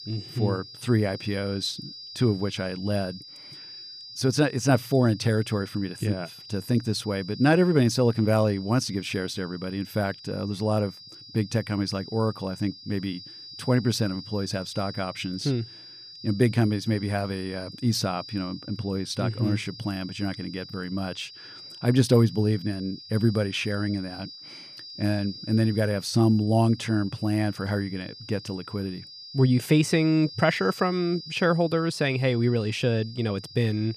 for three IPOs, two of which I led, so it's not it's not foreign territory for me to think, yeah. f- to think this way. But not everybody in Silicon Valley wants to give shares to everybody. In fact, uh, there's a lot of big tech companies like Oracle, I think maybe 20% of employees have stock options. Mm. You know, big companies maybe have a uh, ESOP, you know, employee stock mm-hmm. ownership plan, but you're not going to get very much. I've just always believed in everybody sharing in that, and and then you've got to have some long term plan for how you're going to get to liquidity. Were you facing pressure from shareholders saying, "Hey, we really should"? You know, it's been